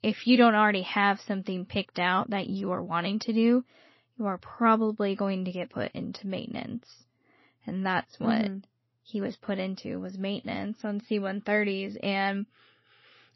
if you don't already have something picked out that you are wanting to do you are probably going to get put into maintenance and that's what mm-hmm. he was put into was maintenance on C130s and